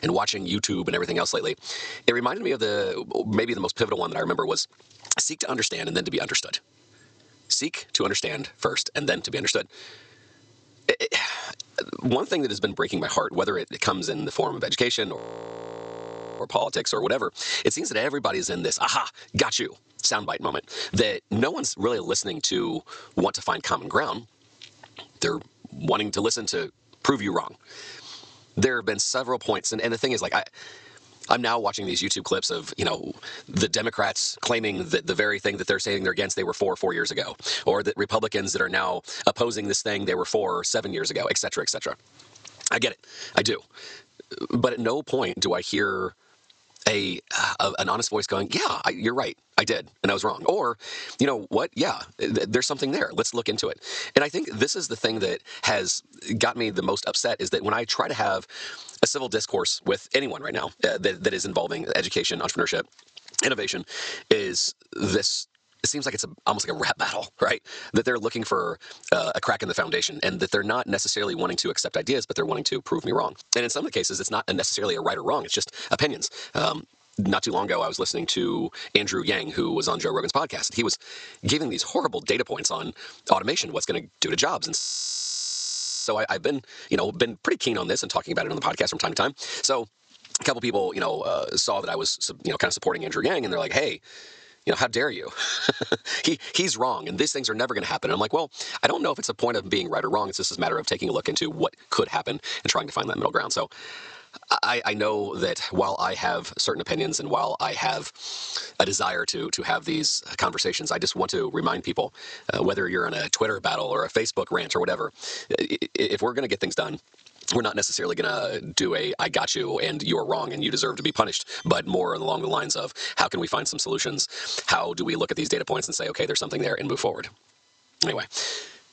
and watching YouTube and everything else lately it reminded me of the maybe the most pivotal one that I remember was seek to understand and then to be understood. Seek to understand first and then to be understood. It, it, one thing that has been breaking my heart, whether it comes in the form of education or politics or whatever, it seems that everybody is in this aha, got you soundbite moment that no one's really listening to want to find common ground. They're wanting to listen to prove you wrong. There have been several points, and, and the thing is, like, I. I'm now watching these YouTube clips of, you know, the Democrats claiming that the very thing that they're saying they're against, they were for four years ago. Or that Republicans that are now opposing this thing, they were for seven years ago, et cetera, et cetera. I get it. I do. But at no point do I hear a, a an honest voice going, yeah, I, you're right. I did. And I was wrong. Or, you know what? Yeah, there's something there. Let's look into it. And I think this is the thing that has got me the most upset is that when I try to have a civil discourse with anyone right now uh, that, that is involving education, entrepreneurship, innovation is this it seems like it's a almost like a rap battle, right? That they're looking for uh, a crack in the foundation, and that they're not necessarily wanting to accept ideas, but they're wanting to prove me wrong. And in some of the cases, it's not necessarily a right or wrong, it's just opinions. Um, not too long ago, I was listening to Andrew Yang, who was on Joe Rogan's podcast. And he was giving these horrible data points on automation, what's going to do to jobs. And so I, I've been, you know, been pretty keen on this and talking about it on the podcast from time to time. So A couple people, you know, uh, saw that I was, you know, kind of supporting Andrew Yang, and they're like, "Hey, you know, how dare you? He he's wrong, and these things are never going to happen." And I'm like, "Well, I don't know if it's a point of being right or wrong. It's just a matter of taking a look into what could happen and trying to find that middle ground." So, I I know that while I have certain opinions, and while I have a desire to to have these conversations i just want to remind people uh, whether you're on a twitter battle or a facebook rant or whatever if we're going to get things done we're not necessarily going to do a i got you and you're wrong and you deserve to be punished but more along the lines of how can we find some solutions how do we look at these data points and say okay there's something there and move forward anyway